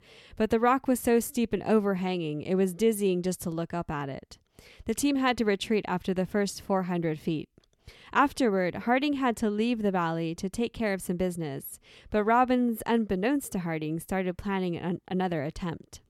but the rock was so steep and overhanging, it was dizzying just to look up at it. The team had to retreat after the first 400 feet. Afterward, Harding had to leave the valley to take care of some business, but Robbins, unbeknownst to Harding, started planning an- another attempt.